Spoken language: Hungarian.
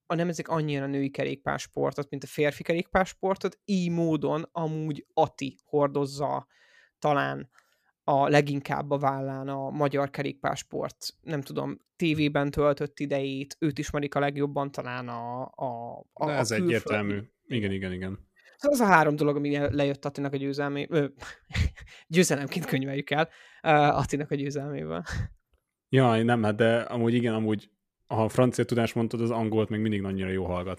a nem ezek annyira női kerékpásportot, mint a férfi kerékpásportot, így módon amúgy Ati hordozza talán a leginkább a vállán a magyar kerékpásport, nem tudom, tévében töltött idejét, őt ismerik a legjobban talán a, a, a Ez egyértelmű. Igen, igen, igen. Ez az a három dolog, ami lejött Atinak a győzelmé... Ö, győzelemként könyveljük el attinak a győzelmével. Jaj, nem, hát de amúgy igen, amúgy a francia tudás mondtad, az angolt még mindig annyira jó